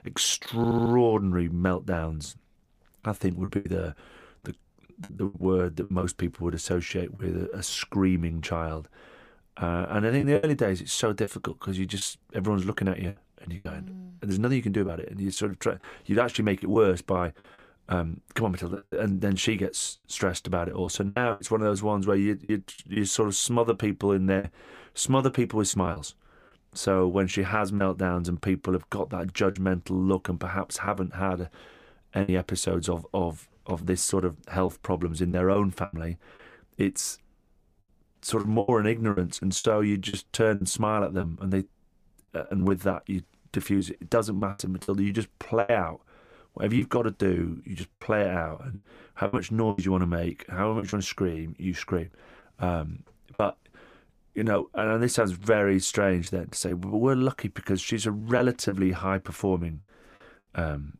extraordinary meltdowns, I think would be the the the word that most people would associate with a, a screaming child. Uh, and I think in the early days, it's so difficult because you just, everyone's looking at you and you're going, mm. and there's nothing you can do about it. And you sort of try, you'd actually make it worse by, um, come on, Matilda. And then she gets stressed about it all. So now it's one of those ones where you, you you sort of smother people in there, smother people with smiles. So when she has meltdowns and people have got that judgmental look and perhaps haven't had any episodes of, of, of this sort of health problems in their own family, it's, Sort of more in ignorance, and so you just turn and smile at them, and they, uh, and with that you diffuse it. It doesn't matter, Matilda. You just play out whatever you've got to do. You just play it out, and how much noise you want to make, how much you want to scream, you scream. Um, but you know, and this sounds very strange. Then to say but we're lucky because she's a relatively high performing. Um,